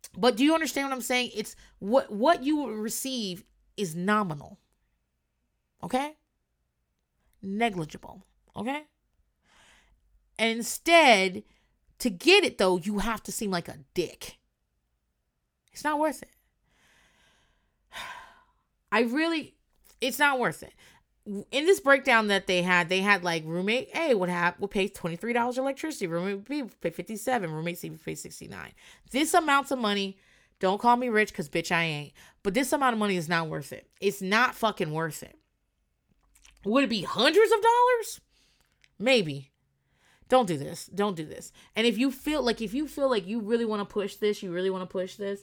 But do you understand what I'm saying? It's what what you will receive is nominal. Okay? Negligible, okay? And instead to get it though, you have to seem like a dick. It's not worth it. I really it's not worth it in this breakdown that they had they had like roommate a would have would pay $23 electricity roommate b would pay $57 roommate c would pay $69 this amount of money don't call me rich because bitch i ain't but this amount of money is not worth it it's not fucking worth it would it be hundreds of dollars maybe don't do this don't do this and if you feel like if you feel like you really want to push this you really want to push this